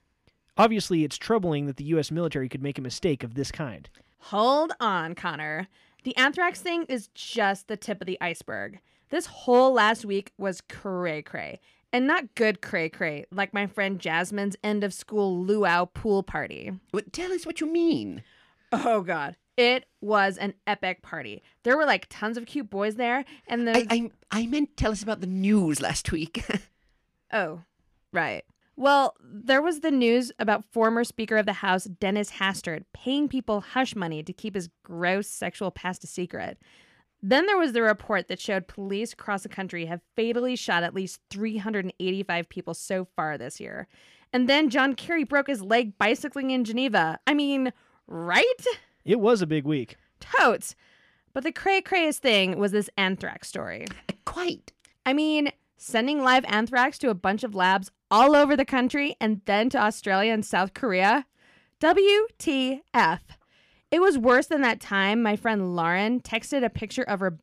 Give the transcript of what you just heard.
Obviously, it's troubling that the US military could make a mistake of this kind. Hold on, Connor. The anthrax thing is just the tip of the iceberg. This whole last week was cray cray, and not good cray cray. Like my friend Jasmine's end of school luau pool party. Well, tell us what you mean. Oh God, it was an epic party. There were like tons of cute boys there, and the- I, I, I meant tell us about the news last week. oh, right. Well, there was the news about former Speaker of the House Dennis Hastert paying people hush money to keep his gross sexual past a secret. Then there was the report that showed police across the country have fatally shot at least 385 people so far this year. And then John Kerry broke his leg bicycling in Geneva. I mean, right? It was a big week. Totes. But the cray crayest thing was this anthrax story. Quite. I mean, sending live anthrax to a bunch of labs. All over the country and then to Australia and South Korea? WTF. It was worse than that time my friend Lauren texted a picture of her